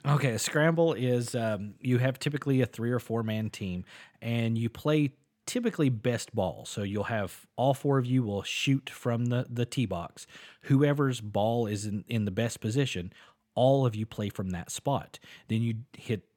Okay, a scramble is um, you have typically a three or four man team, and you play typically best ball. So you'll have all four of you will shoot from the the tee box. Whoever's ball is in in the best position, all of you play from that spot. Then you hit